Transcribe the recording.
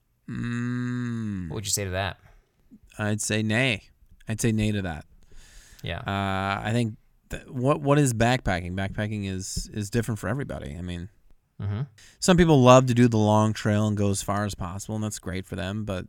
mm. what would you say to that i'd say nay i'd say nay to that yeah uh, i think th- what what is backpacking backpacking is is different for everybody i mean mm-hmm. some people love to do the long trail and go as far as possible and that's great for them but